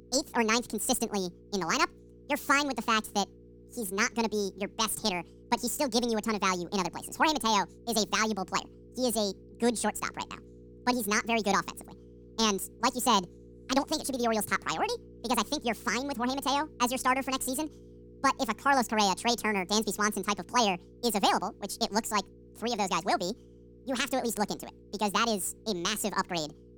eighth or ninth consistently in the lineup, you're fine with the fact that he's not going to be your best hitter, but he's still giving you a ton of value in other places. Jorge Mateo is a valuable player, he is a good shortstop right now, but he's not very good offensively. And like you said, I don't think it should be the Orioles' top priority because I think you're fine with Jorge Mateo as your starter for next season. But if a Carlos Correa, Trey Turner, Dansby Swanson type of player is available, which it looks like three of those guys will be, you have to at least look into it because that is a massive upgrade